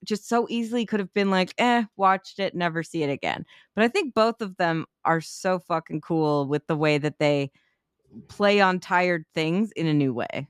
just so easily could have been like, eh, watched it, never see it again. But I think both of them are so fucking cool with the way that they play on tired things in a new way.